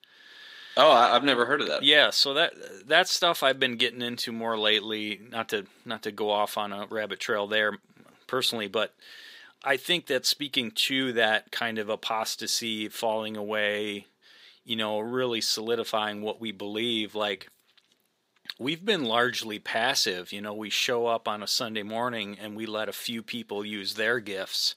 Oh, I've never heard of that. Yeah, so that, that stuff I've been getting into more lately. Not to not to go off on a rabbit trail there, personally, but I think that speaking to that kind of apostasy, falling away you know really solidifying what we believe like we've been largely passive you know we show up on a sunday morning and we let a few people use their gifts